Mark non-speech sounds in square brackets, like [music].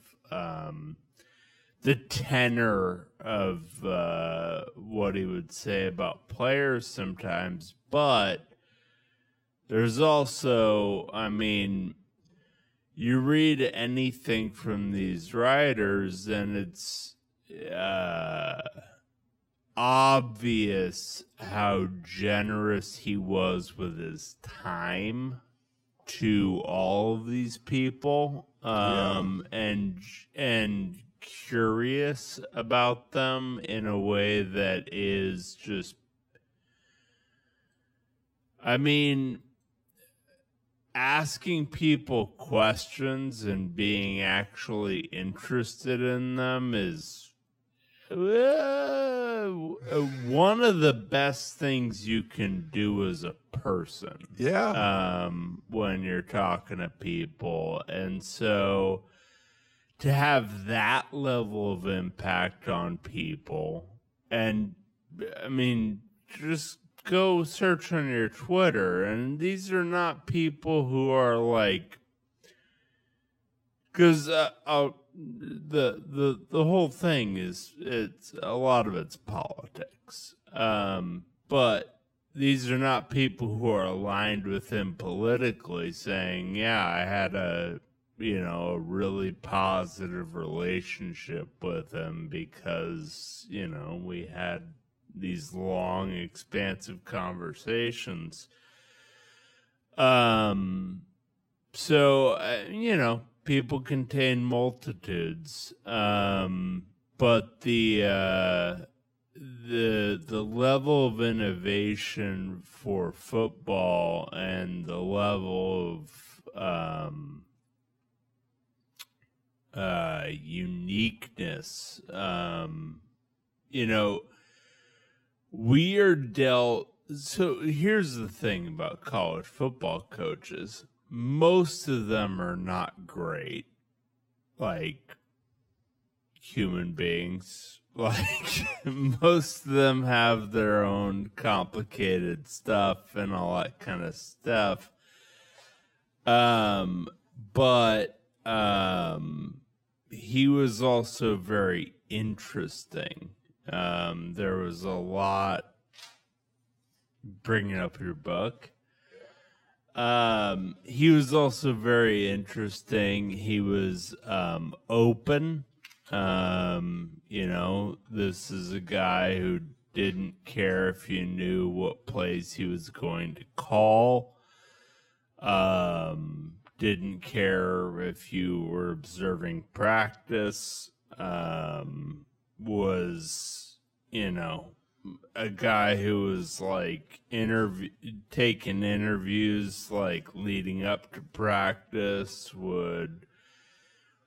Um, the tenor of uh, what he would say about players sometimes, but there's also, I mean, you read anything from these writers, and it's uh, obvious how generous he was with his time to all of these people, um, yeah. and and curious about them in a way that is just, I mean, asking people questions and being actually interested in them is uh, [laughs] one of the best things you can do as a person yeah. um, when you're talking to people, and so have that level of impact on people and i mean just go search on your twitter and these are not people who are like because the, the the whole thing is it's a lot of its politics um, but these are not people who are aligned with him politically saying yeah i had a you know a really positive relationship with him because you know we had these long expansive conversations um so uh, you know people contain multitudes um but the uh the the level of innovation for football and the level of um uh uniqueness um you know we are dealt so here's the thing about college football coaches most of them are not great like human beings like most of them have their own complicated stuff and all that kind of stuff um but um he was also very interesting um there was a lot bringing up your book um he was also very interesting he was um open um you know this is a guy who didn't care if you knew what place he was going to call um, didn't care if you were observing practice um, was, you know, a guy who was like interv- taking interviews like leading up to practice, would